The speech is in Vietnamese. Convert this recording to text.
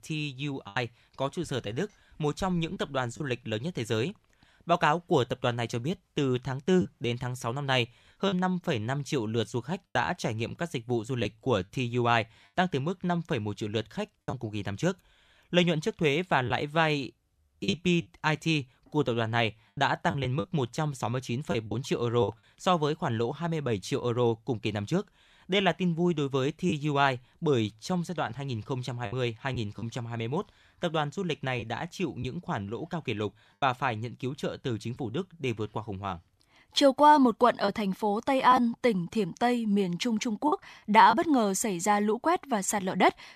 TUI có trụ sở tại Đức, một trong những tập đoàn du lịch lớn nhất thế giới. Báo cáo của tập đoàn này cho biết, từ tháng 4 đến tháng 6 năm nay, hơn 5,5 triệu lượt du khách đã trải nghiệm các dịch vụ du lịch của TUI, tăng từ mức 5,1 triệu lượt khách trong cùng kỳ năm trước. Lợi nhuận trước thuế và lãi vay EPIT của tập đoàn này đã tăng lên mức 169,4 triệu euro so với khoản lỗ 27 triệu euro cùng kỳ năm trước. Đây là tin vui đối với TUI bởi trong giai đoạn 2020-2021, tập đoàn du lịch này đã chịu những khoản lỗ cao kỷ lục và phải nhận cứu trợ từ chính phủ Đức để vượt qua khủng hoảng. Chiều qua, một quận ở thành phố Tây An, tỉnh Thiểm Tây, miền Trung Trung Quốc đã bất ngờ xảy ra lũ quét và sạt lở đất,